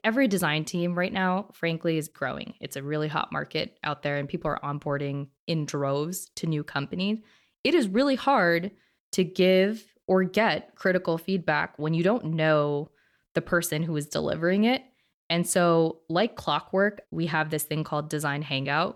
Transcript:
every design team right now, frankly, is growing. It's a really hot market out there and people are onboarding in droves to new companies. It is really hard to give. Or get critical feedback when you don't know the person who is delivering it. And so, like Clockwork, we have this thing called Design Hangout.